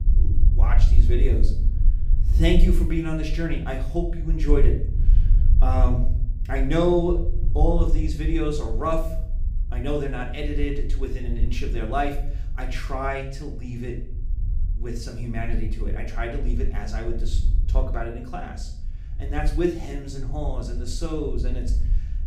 watched these videos thank you for being on this journey i hope you enjoyed it um, i know all of these videos are rough. I know they're not edited to within an inch of their life. I try to leave it with some humanity to it. I try to leave it as I would just talk about it in class, and that's with hems and haws and the sows and it's.